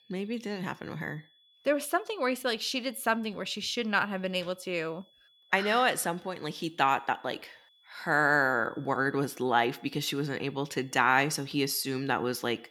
Maybe it didn't happen with her. There was something where he said like she did something where she should not have been able to. I know at some point, like he thought that like her word was life because she wasn't able to die, so he assumed that was like